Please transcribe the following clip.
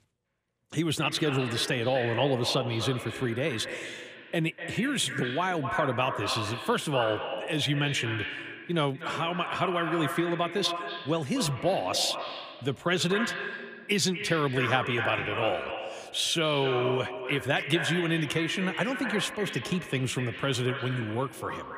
he was not scheduled to stay at all and all of a sudden he's in for 3 days. And here's the wild part about this is that first of all, as you mentioned, you know, how I, how do I really feel about this? Well, his boss, the president isn't terribly happy about it at all. So, if that gives you an indication, I don't think you're supposed to keep things from the president when you work for him.